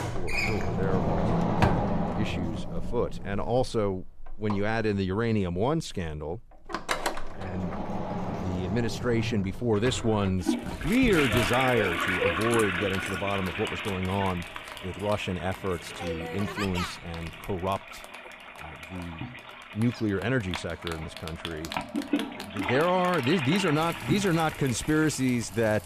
for sure. There are uh, issues afoot and also when you add in the uranium one scandal and the administration before this one's clear desire to avoid getting to the bottom of what was going on with Russian efforts to influence and corrupt uh, the nuclear energy sector in this country there are these, these are not these are not conspiracies